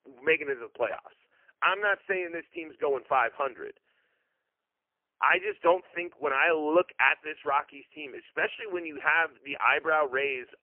making it to the playoffs. I'm not saying this team's going five hundred. I just don't think when I look at this Rockies team, especially when you have the eyebrow raise